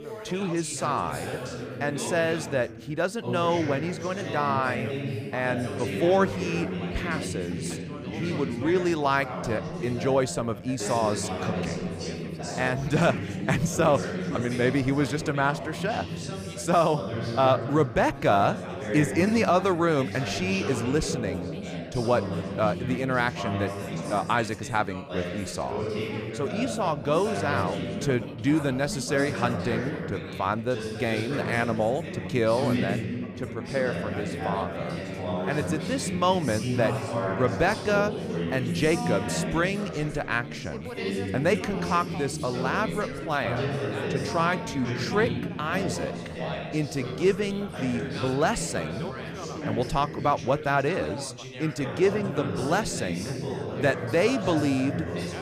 to his side and says that he doesn't know when he's going to die. And before he passes, he would really like to enjoy some of Esau's cooking. And uh, and so I mean maybe he was just a master chef. So uh, Rebecca is in the other room and she is listening to what uh, the interaction that uh, Isaac is having with Esau. So Esau goes out to do the necessary hunting to find the game, the animal to kill, and then to prepare for his father. And it's at this moment that Rebecca and Jacob spring into action and they concoct this elaborate plan to try to trick isaac into giving the blessing and we'll talk about what that is into giving the blessing that they believed